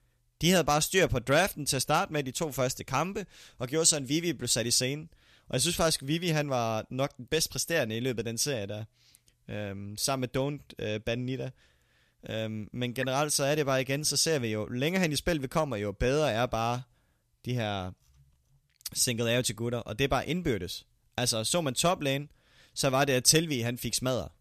De havde bare styr på draften til at starte med de to første kampe, og gjorde sådan, at Vivi blev sat i scenen. Og jeg synes faktisk, at Vivi han var nok den bedst præsterende i løbet af den serie der, øhm, sammen med Don't øh, banden Bandita. Øhm, men generelt så er det bare igen, så ser vi jo, længere han i spil vi kommer jo, bedre er bare de her single air til gutter, og det er bare indbyrdes. Altså, så man top lane, så var det, at vi han fik smadret.